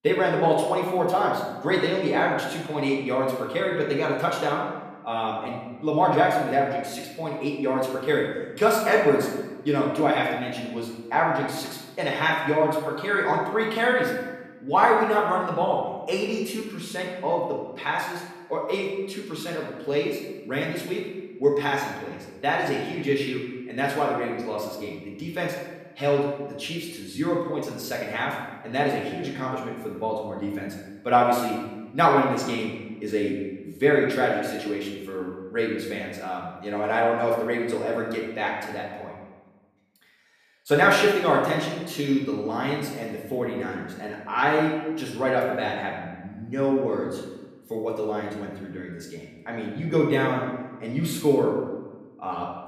They ran the ball 24 times. Great. They only averaged 2.8 yards per carry, but they got a touchdown. Um, and Lamar Jackson was averaging 6.8 yards per carry. Gus Edwards, you know, do I have to mention, was averaging six and a half yards per carry on three carries. Why are we not running the ball? 82% of the passes or 82% of the plays ran this week were passing plays. That is a huge issue, and that's why the Ravens lost this game. The defense held the chiefs to zero points in the second half and that is a huge accomplishment for the baltimore defense but obviously not winning this game is a very tragic situation for ravens fans um, you know and i don't know if the ravens will ever get back to that point so now shifting our attention to the lions and the 49ers and i just right off the bat have no words for what the lions went through during this game i mean you go down and you score uh,